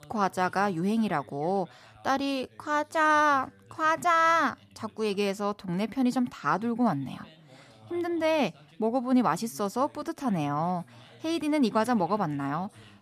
과자가 유행이라고 딸이 과자 과자 자꾸 얘기해서 동네 편의점 다 들고 왔네요. 힘든데 먹어보니 맛있어서 뿌듯하네요. 헤이디는 이 과자 먹어봤나요?